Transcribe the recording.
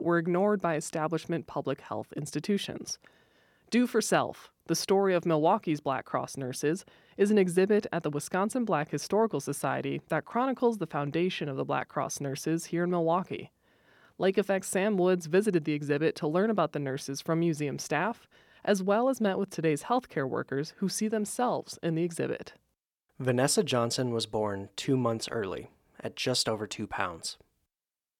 were ignored by establishment public health institutions do for self the story of milwaukee's black cross nurses is an exhibit at the wisconsin black historical society that chronicles the foundation of the black cross nurses here in milwaukee lake effect sam woods visited the exhibit to learn about the nurses from museum staff as well as met with today's healthcare workers who see themselves in the exhibit Vanessa Johnson was born two months early at just over two pounds.